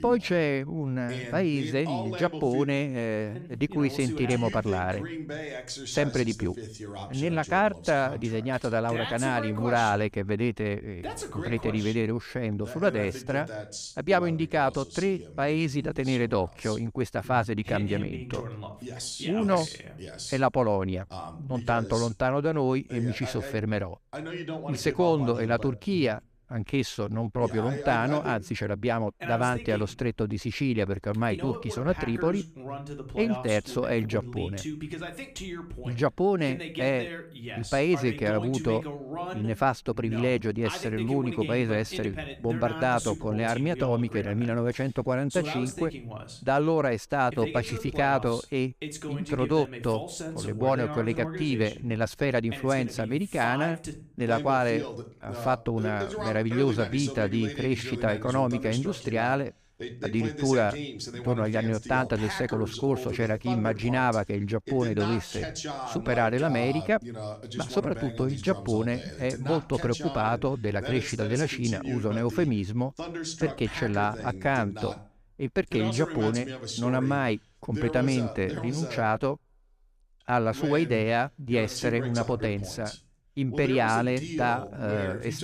poi c'è un paese, il Giappone, eh, di cui sentiremo parlare sempre di più. Nella carta disegnata da Laura Canali murale che vedete e potrete rivedere uscendo sulla destra, abbiamo indicato tre paesi da tenere d'occhio in questa fase di cambiamento. Uno è la Polonia, non tanto lontano da noi e mi ci soffermerò. Il secondo è la Turchia, anch'esso non proprio lontano, anzi ce l'abbiamo davanti allo stretto di Sicilia, perché ormai i turchi sono a Tripoli, e il terzo è il Giappone. Il Giappone è il paese che ha avuto il nefasto privilegio di essere l'unico paese a essere bombardato con le armi atomiche nel 1945, da allora è stato pacificato e introdotto con le buone o con le cattive nella sfera di influenza americana, nella quale ha fatto una meravigliosa vita di crescita economica e industriale, addirittura intorno agli anni 80 del secolo scorso c'era chi immaginava che il Giappone dovesse superare l'America, ma soprattutto il Giappone è molto preoccupato della crescita della Cina, uso un eufemismo, perché ce l'ha accanto e perché il Giappone non ha mai completamente rinunciato alla sua idea di essere una potenza imperiale da eh,